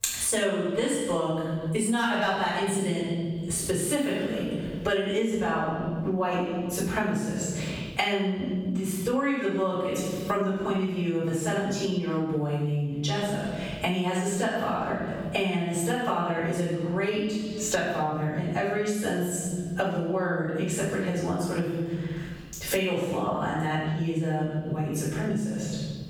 so this book is not about that incident specifically but it is about white supremacists and the story of the book it's from the point of view of a 17 year old boy named jessup and he has a stepfather and the stepfather is a great stepfather in every sense of the word except for he has one sort of Fatal flaw, and that he is a white supremacist.